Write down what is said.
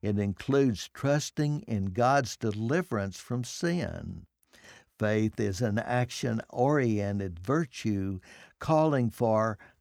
It includes trusting in God's deliverance from sin. Faith is an action-oriented virtue calling for